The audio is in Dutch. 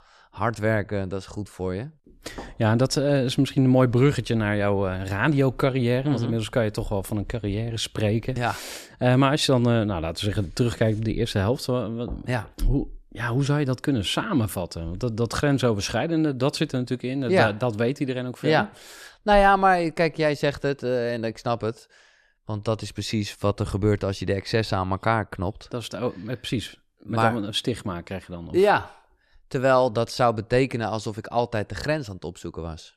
hard werken, dat is goed voor je. Ja, en dat is misschien een mooi bruggetje naar jouw radiocarrière, mm-hmm. want inmiddels kan je toch wel van een carrière spreken. Ja, uh, maar als je dan, uh, nou laten we zeggen, terugkijkt op de eerste helft, ja. Hoe, ja, hoe zou je dat kunnen samenvatten? Want dat, dat grensoverschrijdende, dat zit er natuurlijk in, ja. dat, dat weet iedereen ook veel. Ja. Nou ja, maar kijk, jij zegt het en ik snap het. Want dat is precies wat er gebeurt als je de excessen aan elkaar knopt. Dat is oude, precies. Met maar, een stigma krijg je dan. Of? Ja. Terwijl dat zou betekenen alsof ik altijd de grens aan het opzoeken was.